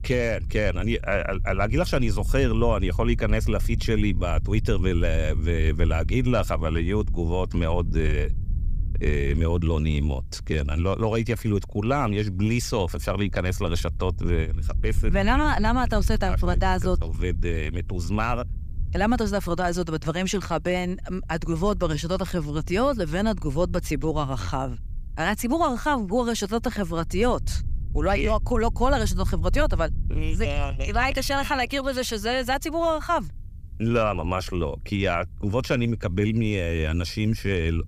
כן, כן, אני, להגיד לך שאני זוכר, לא, אני יכול להיכנס לפיד שלי בטוויטר ולה, ולהגיד לך, אבל היו תגובות מאוד, מאוד לא נעימות, כן, אני לא, לא ראיתי אפילו את כולם, יש בלי סוף, אפשר להיכנס לרשתות ולחפש את זה. ולמה אתה עושה את ההפרדה הזאת? עובד מתוזמר. למה אתה עושה את ההפרדה הזאת בדברים שלך בין התגובות ברשתות החברתיות לבין התגובות בציבור הרחב? הרי הציבור הרחב הוא הרשתות החברתיות. אולי לא, לא כל הרשתות החברתיות, אבל... זה, אולי קשה לך להכיר בזה שזה הציבור הרחב. לא, ממש לא. כי התגובות שאני מקבל מאנשים